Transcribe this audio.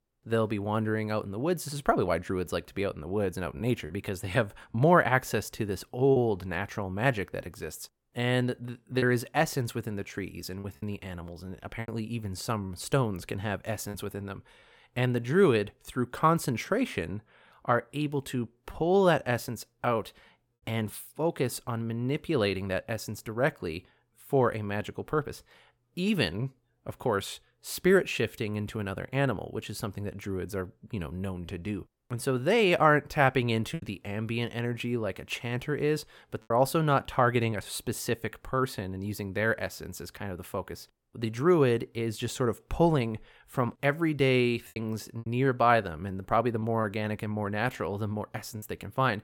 They'll be wandering out in the woods. This is probably why druids like to be out in the woods and out in nature, because they have more access to this old natural magic that exists and th- there is essence within the trees and within the animals and apparently even some stones can have essence within them and the druid through concentration are able to pull that essence out and focus on manipulating that essence directly for a magical purpose even of course spirit shifting into another animal which is something that druids are you know known to do and so they aren't tapping into the ambient energy like a chanter is but they're also not targeting a specific person and using their essence as kind of the focus the druid is just sort of pulling from everyday things nearby them and probably the more organic and more natural the more essence they can find